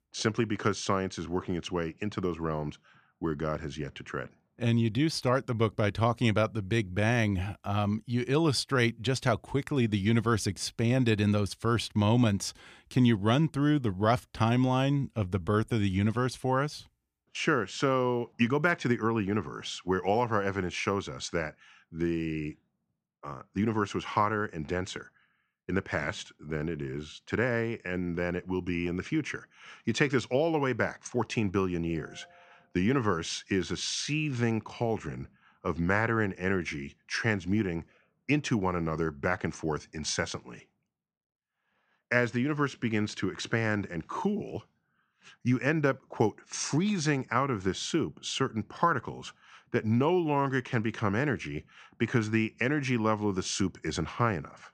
simply because science is working its way into those realms where God has yet to tread and you do start the book by talking about the big bang um, you illustrate just how quickly the universe expanded in those first moments can you run through the rough timeline of the birth of the universe for us sure so you go back to the early universe where all of our evidence shows us that the, uh, the universe was hotter and denser in the past than it is today and then it will be in the future you take this all the way back 14 billion years the universe is a seething cauldron of matter and energy transmuting into one another back and forth incessantly. As the universe begins to expand and cool, you end up, quote, freezing out of this soup certain particles that no longer can become energy because the energy level of the soup isn't high enough.